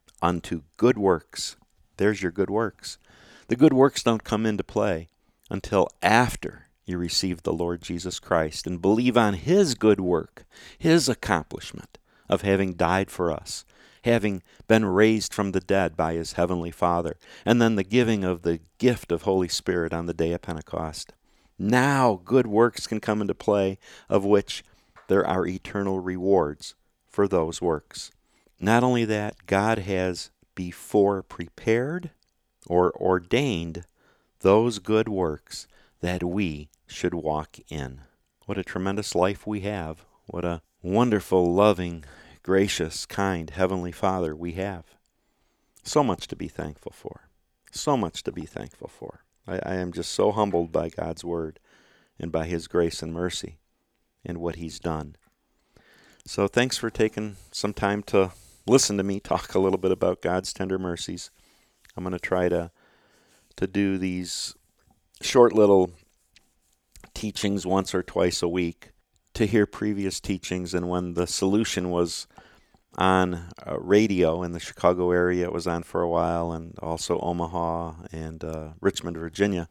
unto good works there's your good works the good works don't come into play until after you receive the lord jesus christ and believe on his good work his accomplishment of having died for us having been raised from the dead by his heavenly father and then the giving of the gift of holy spirit on the day of pentecost now good works can come into play of which there are eternal rewards for those works not only that, God has before prepared or ordained those good works that we should walk in. What a tremendous life we have. What a wonderful, loving, gracious, kind Heavenly Father we have. So much to be thankful for. So much to be thankful for. I, I am just so humbled by God's Word and by His grace and mercy and what He's done. So thanks for taking some time to listen to me talk a little bit about God's tender mercies. I'm going to try to to do these short little teachings once or twice a week to hear previous teachings. And when The Solution was on radio in the Chicago area, it was on for a while, and also Omaha and uh, Richmond, Virginia,